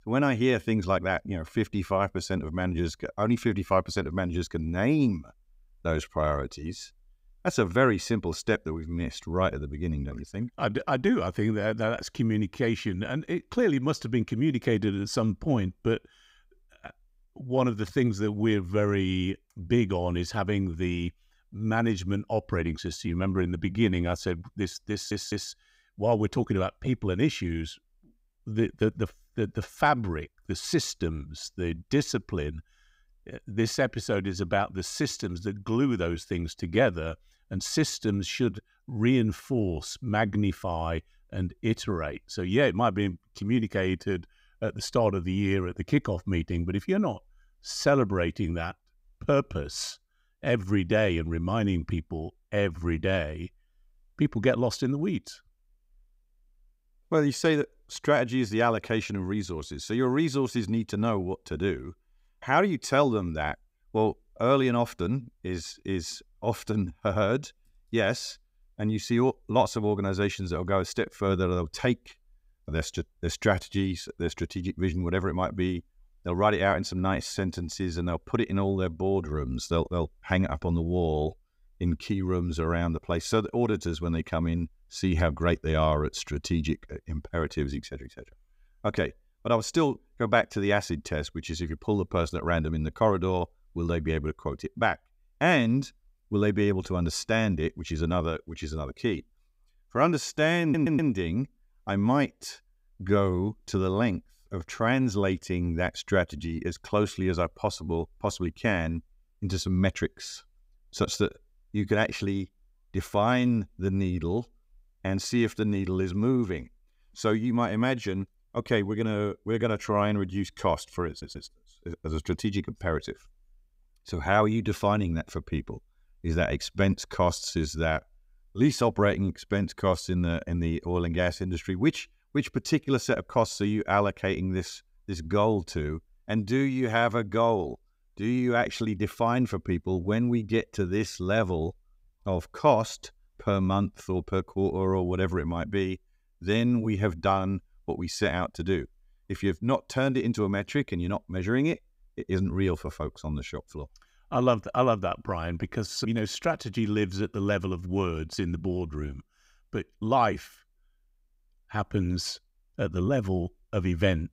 So When I hear things like that, you know, 55% of managers, only 55% of managers can name those priorities, that's a very simple step that we've missed right at the beginning, don't you think? I do. I think that that's communication. And it clearly must have been communicated at some point, but one of the things that we're very big on is having the management operating system you remember in the beginning i said this this while we're talking about people and issues the, the the the fabric the systems the discipline this episode is about the systems that glue those things together and systems should reinforce magnify and iterate so yeah it might be communicated at the start of the year at the kickoff meeting but if you're not celebrating that purpose every day and reminding people every day people get lost in the weeds well you say that strategy is the allocation of resources so your resources need to know what to do how do you tell them that well early and often is is often heard yes and you see lots of organizations that will go a step further they'll take their, st- their strategies their strategic vision whatever it might be They'll write it out in some nice sentences and they'll put it in all their boardrooms. They'll, they'll hang it up on the wall in key rooms around the place so that auditors, when they come in, see how great they are at strategic imperatives, etc., cetera, etc. Cetera. Okay, but I will still go back to the ACID test, which is if you pull the person at random in the corridor, will they be able to quote it back? And will they be able to understand it, which is another, which is another key? For understanding, I might go to the length. Of translating that strategy as closely as I possible, possibly can into some metrics such that you could actually define the needle and see if the needle is moving. So you might imagine, okay, we're gonna we're gonna try and reduce cost, for instance, as a strategic imperative. So how are you defining that for people? Is that expense costs, is that lease operating expense costs in the in the oil and gas industry, which which particular set of costs are you allocating this, this goal to and do you have a goal do you actually define for people when we get to this level of cost per month or per quarter or whatever it might be then we have done what we set out to do if you've not turned it into a metric and you're not measuring it it isn't real for folks on the shop floor i love that. i love that brian because you know strategy lives at the level of words in the boardroom but life Happens at the level of